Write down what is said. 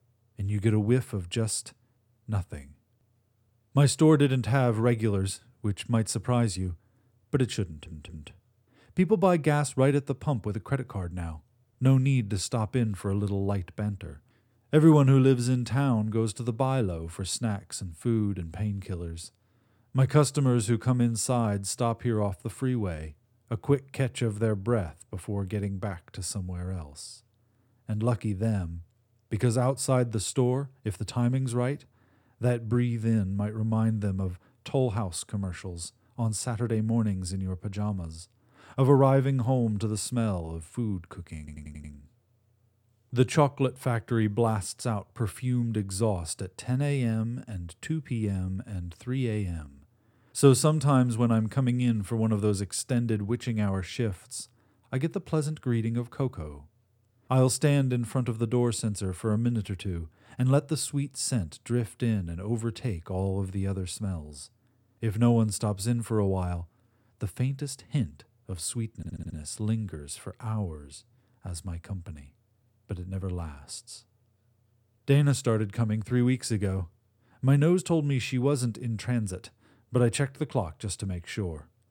and you get a whiff of just nothing. My store didn't have regulars, which might surprise you. But it shouldn't. People buy gas right at the pump with a credit card now. No need to stop in for a little light banter. Everyone who lives in town goes to the buy-low for snacks and food and painkillers. My customers who come inside stop here off the freeway, a quick catch of their breath before getting back to somewhere else. And lucky them, because outside the store, if the timing's right, that breathe in might remind them of toll house commercials on saturday mornings in your pajamas of arriving home to the smell of food cooking the chocolate factory blasts out perfumed exhaust at 10 a.m. and 2 p.m. and 3 a.m. so sometimes when i'm coming in for one of those extended witching hour shifts i get the pleasant greeting of cocoa i'll stand in front of the door sensor for a minute or two and let the sweet scent drift in and overtake all of the other smells if no one stops in for a while, the faintest hint of sweetness lingers for hours as my company. But it never lasts. Dana started coming three weeks ago. My nose told me she wasn't in transit, but I checked the clock just to make sure.